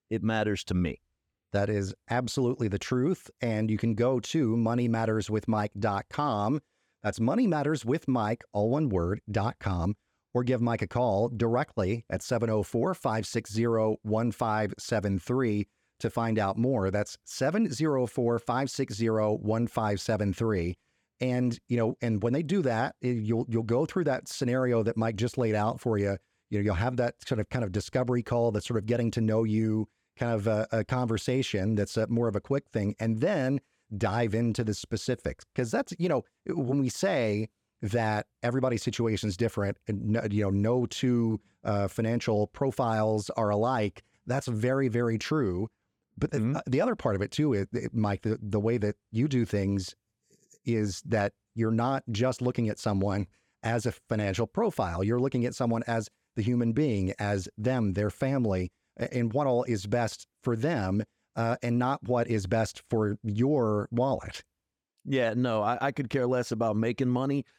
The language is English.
it matters to me that is absolutely the truth and you can go to moneymatterswithmike.com that's money matters with mike all one word, .com, or give mike a call directly at 704-560-1573 to find out more that's 704-560-1573 and you know and when they do that you'll, you'll go through that scenario that mike just laid out for you you know you'll have that sort of kind of discovery call that sort of getting to know you kind of a, a conversation that's a, more of a quick thing and then Dive into the specifics because that's, you know, when we say that everybody's situation is different and, no, you know, no two uh, financial profiles are alike, that's very, very true. But mm-hmm. the, uh, the other part of it too, is Mike, the, the way that you do things is that you're not just looking at someone as a financial profile, you're looking at someone as the human being, as them, their family, and what all is best for them. Uh, and not what is best for your wallet. Yeah, no, I, I could care less about making money.